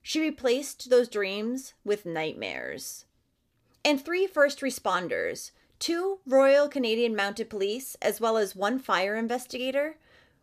She replaced those dreams with nightmares. And three first responders. Two Royal Canadian Mounted Police, as well as one fire investigator,